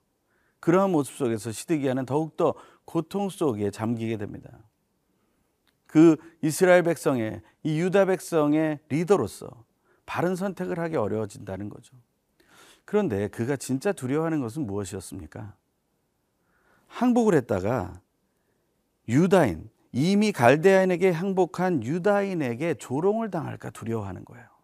그러한 모습 속에서 시드기아는 더욱더 고통 속에 잠기게 됩니다 그 이스라엘 백성의 이 유다 백성의 리더로서 바른 선택을 하기 어려워진다는 거죠. 그런데 그가 진짜 두려워하는 것은 무엇이었습니까? 항복을 했다가 유다인, 이미 갈대아인에게 항복한 유다인에게 조롱을 당할까 두려워하는 거예요.